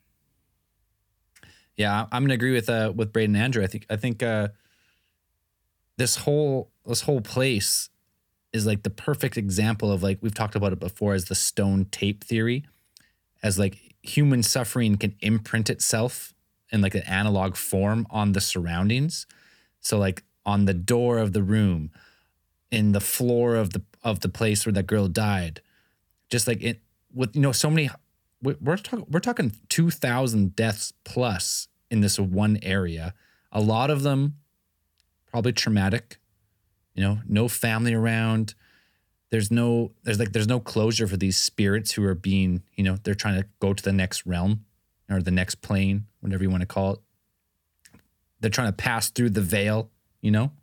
Yeah, I'm gonna agree with uh with Braden and Andrew. I think I think uh this whole this whole place is like the perfect example of like we've talked about it before as the stone tape theory, as like human suffering can imprint itself in like an analog form on the surroundings. So like on the door of the room, in the floor of the of the place where that girl died, just like it, with you know, so many, we're talking, we're talking two thousand deaths plus in this one area. A lot of them, probably traumatic, you know, no family around. There's no, there's like, there's no closure for these spirits who are being, you know, they're trying to go to the next realm or the next plane, whatever you want to call it. They're trying to pass through the veil, you know.